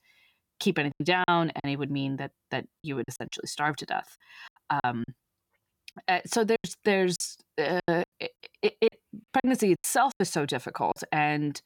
Keep anything down, and it would mean that that you would essentially starve to death. Um, uh, so there's there's uh, it, it. Pregnancy itself is so difficult, and